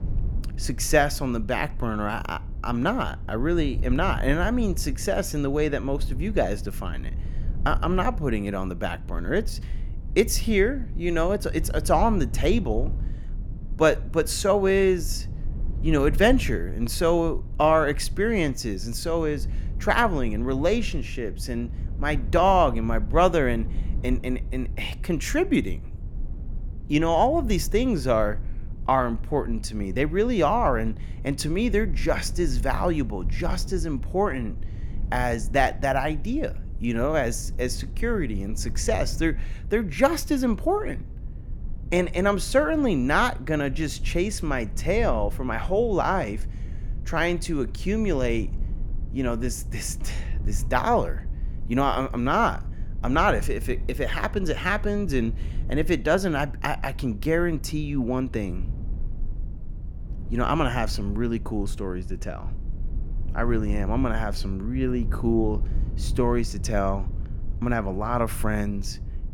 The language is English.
success on the back burner i, I I'm not, I really am not. And I mean success in the way that most of you guys define it. I'm not putting it on the back burner. it's it's here, you know, it's it's it's on the table, but but so is, you know, adventure and so are experiences, and so is traveling and relationships and my dog and my brother and and and, and contributing. You know, all of these things are, are important to me. They really are, and and to me, they're just as valuable, just as important as that that idea, you know, as, as security and success. They're they're just as important, and and I'm certainly not gonna just chase my tail for my whole life, trying to accumulate, you know, this this this dollar. You know, I'm, I'm not, I'm not. If it, if, it, if it happens, it happens, and and if it doesn't, I, I can guarantee you one thing. You know I'm gonna have some really cool stories to tell. I really am. I'm gonna have some really cool stories to tell. I'm gonna have a lot of friends.